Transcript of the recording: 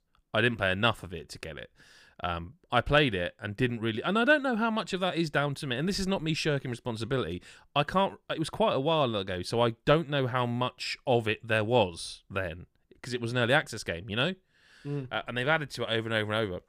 I didn't mm-hmm. play enough of it to get it. Um, I played it and didn't really. And I don't know how much of that is down to me. And this is not me shirking responsibility. I can't. It was quite a while ago, so I don't know how much of it there was then. Because it was an early access game, you know? Mm. Uh, and they've added to it over and over and over.